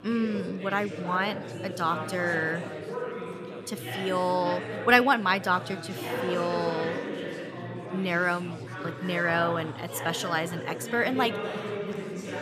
mm, what i want a doctor to feel what i want my doctor to feel narrow like narrow and, and specialized and expert and like